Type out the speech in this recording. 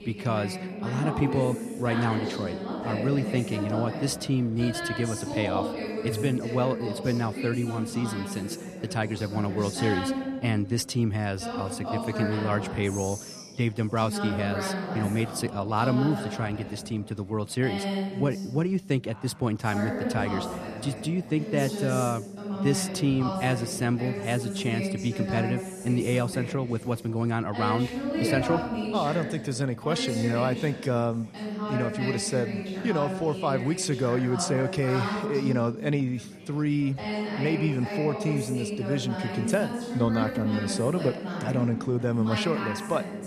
because a lot of people right now in detroit are really thinking you know what this team needs to give us a payoff it's mm-hmm. been a well it's been now 31 seasons since the tigers have won a world series and this team has a significantly large payroll dave dombrowski has you know made a lot of moves to try and get this team to the world series what What do you think at this point in time with the tigers do, do you think that uh, this team as assembled has a chance to be competitive in the al central with what's been going on around yeah. the central oh i don't think there's any question you know i think um you know, if you would have said, you know, four or five weeks ago, you would say, okay, you know, any three, maybe even four teams in this division could contend. No knock on Minnesota, but I don't include them in my short list. But